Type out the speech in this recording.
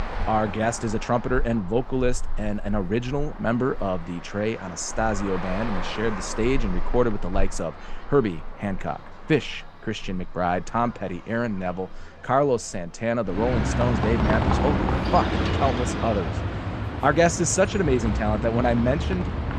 our guest is a trumpeter and vocalist and an original member of the trey anastasio band and has shared the stage and recorded with the likes of herbie hancock fish christian mcbride tom petty aaron neville carlos santana the rolling stones dave matthews holy fuck and countless others our guest is such an amazing talent that when i mentioned